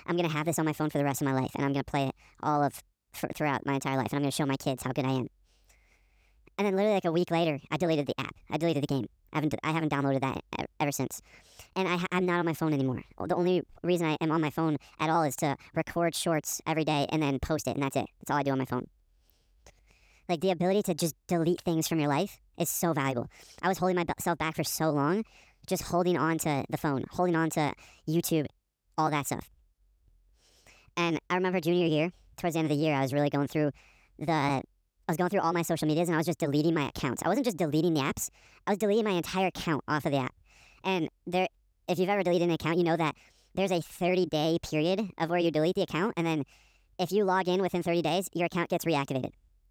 I'm going to have this on my phone for the rest of my life. And I'm going to play it all of for, throughout my entire life. And I'm going to show my kids how good I am. And then, literally, like a week later, I deleted the app, I deleted the game. I haven't. I haven't downloaded that ever since, and I ha- I'm not on my phone anymore. The only reason I am on my phone at all is to record shorts every day and then post it, and that's it. That's all I do on my phone. Like the ability to just delete things from your life is so valuable. I was holding myself back for so long, just holding on to the phone, holding on to YouTube all that stuff and i remember junior year towards the end of the year i was really going through the i was going through all my social medias and i was just deleting my accounts i wasn't just deleting the apps i was deleting my entire account off of the app and there if you've ever deleted an account you know that there's a 30 day period of where you delete the account and then if you log in within 30 days your account gets reactivated